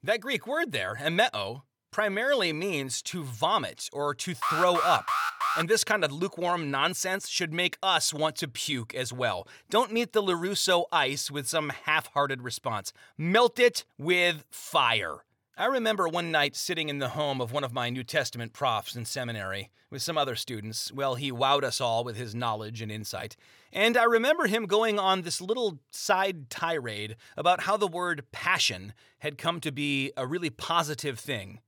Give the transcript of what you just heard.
that greek word there emeto primarily means to vomit or to throw up and this kind of lukewarm nonsense should make us want to puke as well. Don't meet the LaRusso ice with some half hearted response. Melt it with fire. I remember one night sitting in the home of one of my New Testament profs in seminary with some other students. Well, he wowed us all with his knowledge and insight. And I remember him going on this little side tirade about how the word passion had come to be a really positive thing